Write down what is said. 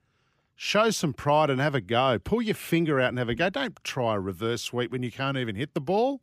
Show some pride and have a go. Pull your finger out and have a go. Don't try a reverse sweep when you can't even hit the ball.